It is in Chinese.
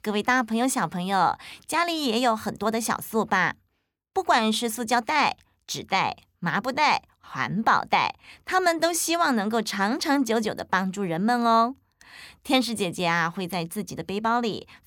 各位大朋友、小朋友，家里也有很多的小素吧？不管是塑胶袋、纸袋、麻布袋、环保袋，它们都希望能够长长久久的帮助人们哦。天使姐姐啊，会在自己的背包里